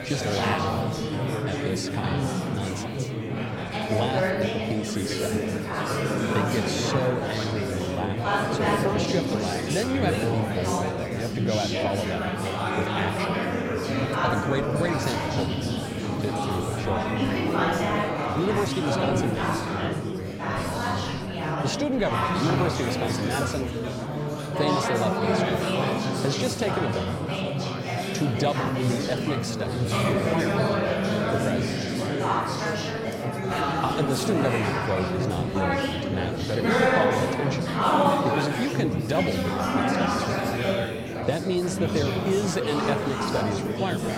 Just laugh at this kind of nonsense. Laugh at the PC stuff they get so angry when you laugh at it so first you have to laugh then you have to be bold though you have to go out and follow that up with action i have a great great example of what we could do to, to show what we mean university of wisconsin-madison the student government the university of wisconsin-madison famously left-wing school has just taken a vote to double the ethnic studies requirement for graduates uh, the student government vote is not really going to matter, but it really caught my attention because if you can double the ethnic studies requirement, that means that there is an ethnic studies requirement.